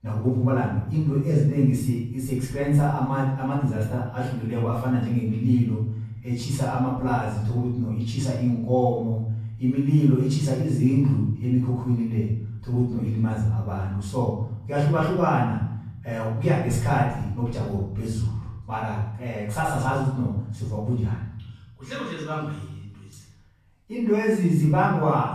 na kubompumalanga indwe esindenge si experience ama ama disaster ahlukileyo kufana njenge mililo echisa ama plazas tholuthi no ichisa inkomo imililo echisa izindlu emikhukhwini le tholuthi no elimaza abantu so yahlukahlukana kuya uh, ngesikhathi nobujamo bezulu mara uh, sasasazi ukuthno siva kunjaniintoezi zibangwa